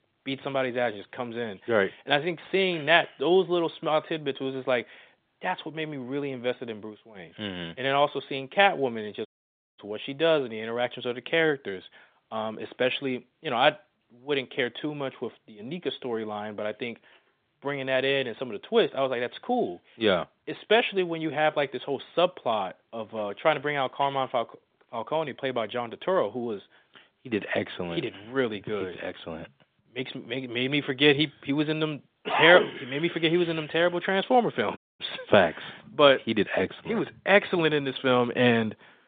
beats somebody's ass and just comes in. Right. And I think seeing that, those little small tidbits was just like. That's what made me really invested in Bruce Wayne. Mm-hmm. And then also seeing Catwoman and just what she does and the interactions of the characters. Um, especially, you know, I wouldn't care too much with the Anika storyline, but I think bringing that in and some of the twists, I was like, that's cool. Yeah. Especially when you have, like, this whole subplot of uh, trying to bring out Carmine Falc- Falcone, played by John DeToro, who was... He did excellent. He did really good. He did excellent. Makes, make, made me forget he, he was in them... Terrible He made me forget he was in them terrible Transformer films. Facts. but he did excellent. He was excellent in this film and